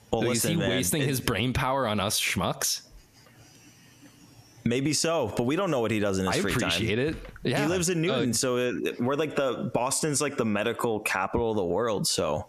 well, I mean, listen, is he man, wasting it, his brain power on us schmucks maybe so but we don't know what he does in his free time i appreciate it yeah. he lives in newton uh, so it, we're like the boston's like the medical capital of the world so